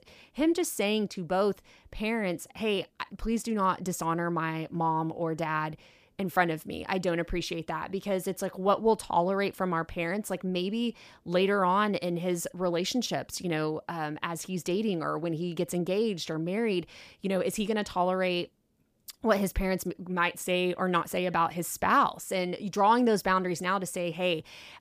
him just saying to both parents, "Hey, please do not dishonor my mom or dad." in Front of me, I don't appreciate that because it's like what we'll tolerate from our parents, like maybe later on in his relationships, you know, um, as he's dating or when he gets engaged or married, you know, is he going to tolerate what his parents m- might say or not say about his spouse? And drawing those boundaries now to say, Hey, uh,